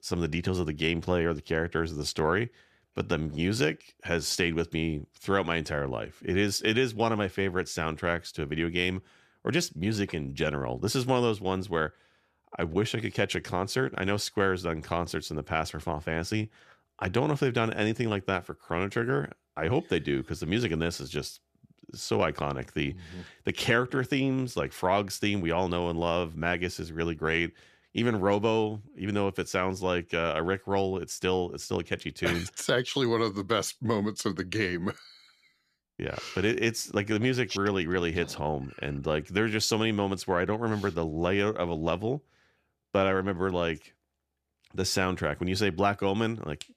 some of the details of the gameplay or the characters of the story, but the music has stayed with me throughout my entire life. It is it is one of my favorite soundtracks to a video game or just music in general. This is one of those ones where I wish I could catch a concert. I know Square has done concerts in the past for Final Fantasy. I don't know if they've done anything like that for Chrono Trigger. I hope they do because the music in this is just so iconic. the mm-hmm. The character themes, like Frog's theme, we all know and love. Magus is really great. Even Robo, even though if it sounds like a, a Rick roll, it's still it's still a catchy tune. it's actually one of the best moments of the game. yeah, but it, it's like the music really, really hits home. And like, there's just so many moments where I don't remember the layout of a level, but I remember like. The soundtrack. When you say Black Omen, like